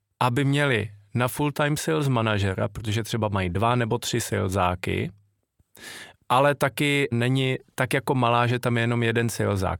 aby měli na full time sales manažera, protože třeba mají dva nebo tři salesáky, ale taky není tak jako malá, že tam je jenom jeden